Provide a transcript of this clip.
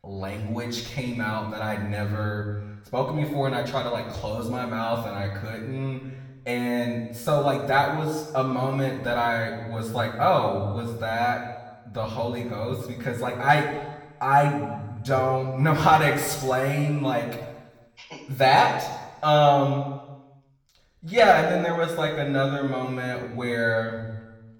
language came out that I'd never spoken before. And I tried to like close my mouth and I couldn't. And so, like, that was a moment that I was like, Oh, was that the Holy Ghost? Because, like, I I don't know how to explain like that. um yeah, and then there was like another moment where